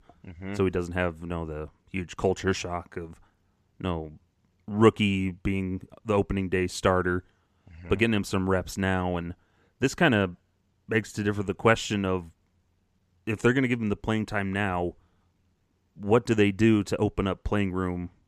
so he doesn't have you no know, the huge culture shock of you no know, rookie being the opening day starter, mm-hmm. but getting him some reps now and this kind of makes to differ the question of if they're going to give him the playing time now what do they do to open up playing room